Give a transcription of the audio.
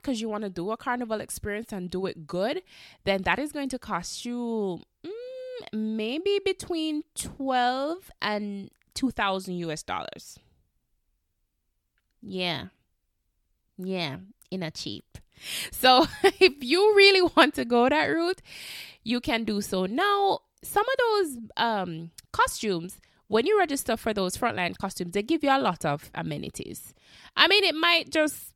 you want to do a carnival experience and do it good, then that is going to cost you mm, maybe between twelve and. 2000 US dollars. Yeah. Yeah, in a cheap. So, if you really want to go that route, you can do so. Now, some of those um costumes, when you register for those frontline costumes, they give you a lot of amenities. I mean, it might just